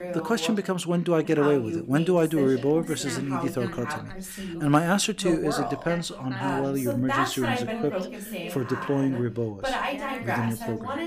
the question becomes when do I get away with it? When do I do a Reboa versus an ED And my answer to you is it depends on how well your emergency room is equipped for deploying Reboas within your program.